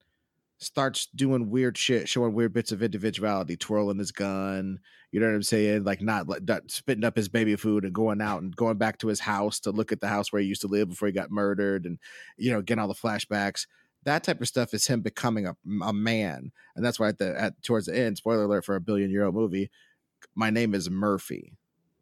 Starts doing weird shit, showing weird bits of individuality, twirling his gun. You know what I'm saying? Like not, not spitting up his baby food and going out and going back to his house to look at the house where he used to live before he got murdered and, you know, getting all the flashbacks. That type of stuff is him becoming a, a man, and that's why at the at towards the end, spoiler alert for a billion year old movie, my name is Murphy.